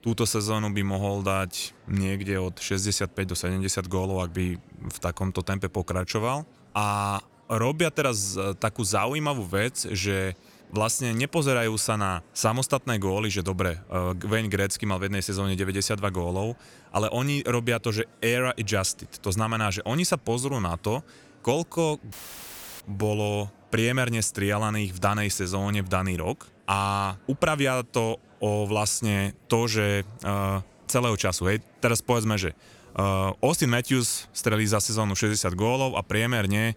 túto sezónu by mohol dať niekde od 65 do 70 gólov, ak by v takomto tempe pokračoval. A robia teraz takú zaujímavú vec, že vlastne nepozerajú sa na samostatné góly, že dobre. Veňgrécky mal v jednej sezóne 92 gólov, ale oni robia to, že era adjusted. To znamená, že oni sa pozrú na to, koľko bolo priemerne strieľaných v danej sezóne, v daný rok a upravia to o vlastne to, že uh, celého času, hej, teraz povedzme, že uh, Austin Matthews strelí za sezónu 60 gólov a priemerne